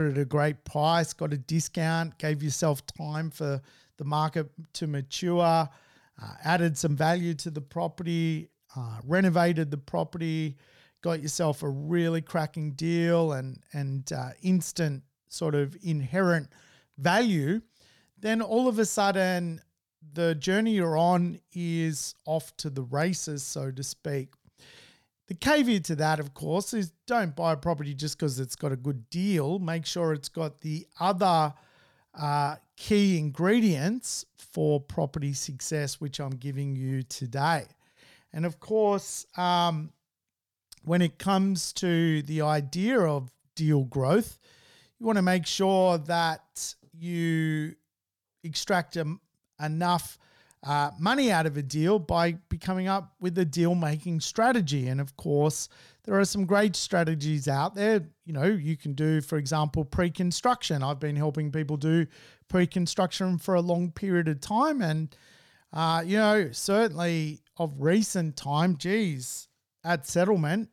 at a great price, got a discount, gave yourself time for the market to mature, uh, added some value to the property, uh, renovated the property, got yourself a really cracking deal and and uh, instant sort of inherent value, then all of a sudden. The journey you're on is off to the races, so to speak. The caveat to that, of course, is don't buy a property just because it's got a good deal. Make sure it's got the other uh, key ingredients for property success, which I'm giving you today. And of course, um, when it comes to the idea of deal growth, you want to make sure that you extract a Enough uh, money out of a deal by becoming up with a deal making strategy. And of course, there are some great strategies out there. You know, you can do, for example, pre construction. I've been helping people do pre construction for a long period of time. And, uh, you know, certainly of recent time, geez, at settlement,